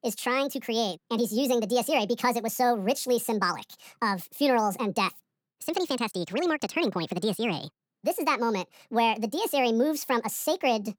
is trying to create, and he's using the dies irae because it was so richly symbolic of funerals and death. Symphony Fantastique really marked a turning point for the dies irae this is that moment where the dies irae moves from a sacred